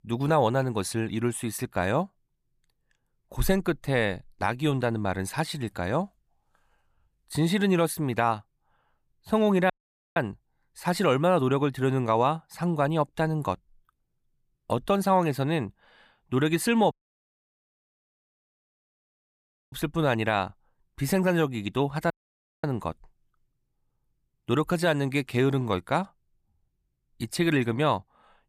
누구나 원하는 것을 이룰 수 있을까요? 고생 끝에 낙이 온다는 말은 사실일까요? 진실은 이렇습니다. 성공이란 사실 얼마나 노력을 들여는가와 상관이 없다는 것. 어떤 상황에서는 노력이 쓸모없을 뿐 아니라 비생산적이기도 하다는 것. 노력하지 않는 게 게으른 걸까? 이 책을 읽으며